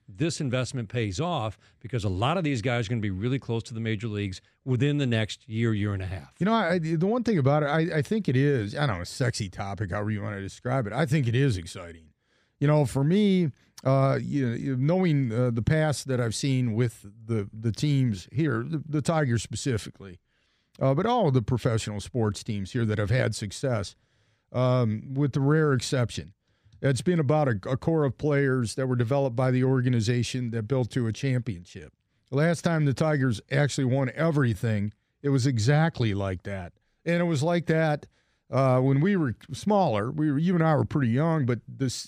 this investment pays off because a lot of these guys are going to be really close to the major leagues within the next year year and a half. You know I, the one thing about it, I, I think it is, I don't know a sexy topic, however you want to describe it, I think it is exciting. You know for me, uh, you know, knowing uh, the past that I've seen with the, the teams here, the, the Tigers specifically, uh, but all of the professional sports teams here that have had success, um, with the rare exception. It's been about a, a core of players that were developed by the organization that built to a championship. The last time the Tigers actually won everything, it was exactly like that, and it was like that uh, when we were smaller. We were, you and I, were pretty young, but this,